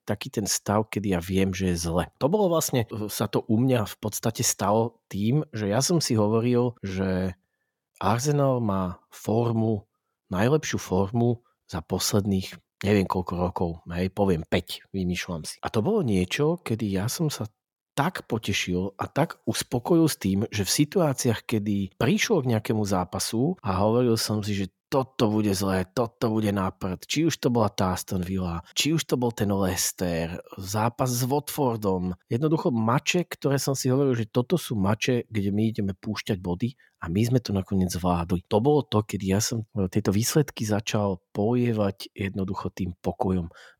taký ten stav, kedy ja viem, že je zle. To bolo vlastne, sa to u mňa v podstate stalo tým, že ja som si hovoril, že Arsenal má formu, najlepšiu formu za posledných neviem koľko rokov, hej, poviem 5, vymýšľam si. A to bolo niečo, kedy ja som sa tak potešil a tak uspokojil s tým, že v situáciách, kedy prišiel k nejakému zápasu a hovoril som si, že toto bude zlé, toto bude náprd, či už to bola Villa, či už to bol ten Lester, zápas s Watfordom, jednoducho mače, ktoré som si hovoril, že toto sú mače, kde my ideme púšťať body a my sme to nakoniec vládli. To bolo to, kedy ja som tieto výsledky začal pojevať jednoducho tým pokojom